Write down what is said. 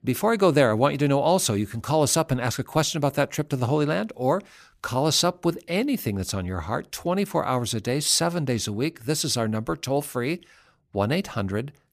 before I go there, I want you to know also you can call us up and ask a question about that trip to the Holy Land or Call us up with anything that's on your heart 24 hours a day, seven days a week. This is our number, toll free, 1 800